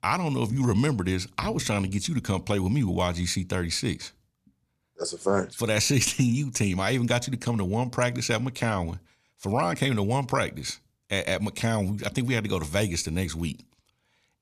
I don't know if you remember this. I was trying to get you to come play with me with YGC 36. That's a fact. For that 16U team. I even got you to come to one practice at McCowan. Ferron came to one practice at, at McCowan. I think we had to go to Vegas the next week.